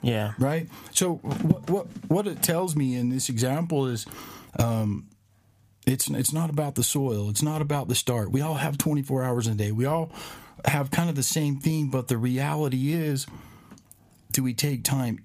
yeah right so what, what what it tells me in this example is, um, it's it's not about the soil. It's not about the start. We all have twenty four hours a day. We all have kind of the same thing. But the reality is, do we take time